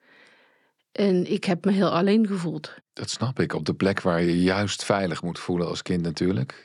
En ik heb me heel alleen gevoeld. Dat snap ik, op de plek waar je, je juist veilig moet voelen als kind natuurlijk.